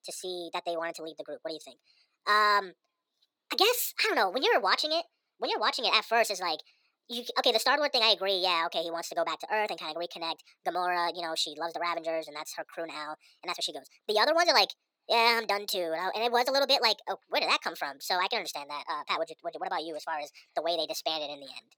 to see that they wanted to leave the group. What do you think? Um I guess I don't know. When you're watching it. When you're watching it at first, it's like you okay? The Star Lord thing, I agree. Yeah, okay, he wants to go back to Earth and kind of reconnect. Gamora, you know, she loves the Ravengers and that's her crew now, and that's where she goes. The other ones are like, yeah, I'm done too. And I, and it was a little bit like, oh, where did that come from? So I can understand that. Uh, Pat, would you would you, what about you as far as the way they disbanded in the end?